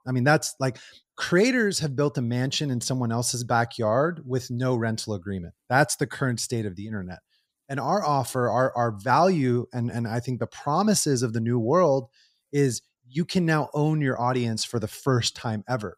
i mean that's like creators have built a mansion in someone else's backyard with no rental agreement that's the current state of the internet and our offer our our value and and i think the promises of the new world is you can now own your audience for the first time ever